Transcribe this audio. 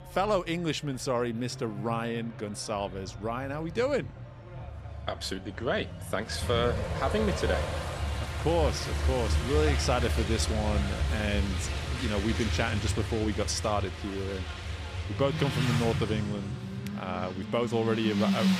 fellow Englishman. Sorry, Mr. Ryan Gonsalves. Ryan, how are we doing? Absolutely great. Thanks for having me today. Of course, of course. Really excited for this one. And you know, we've been chatting just before we got started here. And. We both come from the north of England. Uh, we've both already